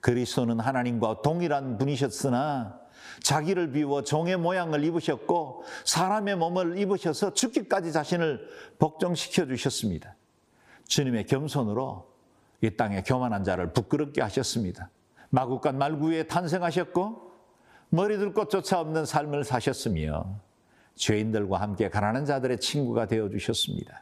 그리스도는 하나님과 동일한 분이셨으나 자기를 비워 종의 모양을 입으셨고 사람의 몸을 입으셔서 죽기까지 자신을 복종시켜 주셨습니다. 주님의 겸손으로 이 땅의 교만한 자를 부끄럽게 하셨습니다. 마구간 말구에 탄생하셨고 머리 들곳조차 없는 삶을 사셨으며 죄인들과 함께 가난한 자들의 친구가 되어 주셨습니다.